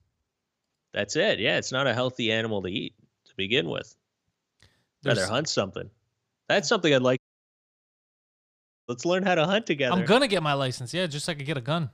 That's it. Yeah, it's not a healthy animal to eat to begin with. I'd rather hunt something. That's something I'd like Let's learn how to hunt together. I'm gonna get my license, yeah, just so I could get a gun.